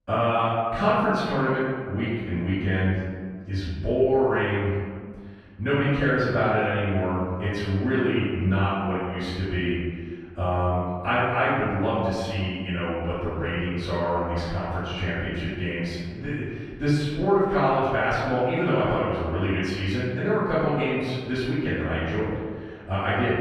uh, conference tournament week and weekend is boring nobody cares about it anymore it's really not what it used to be um, I'd, I would love to see, you know, what the ratings are on these conference championship games. The, the sport of college basketball, even though I thought it was a really good season, and there were a couple of games this weekend that I enjoyed, uh, I did.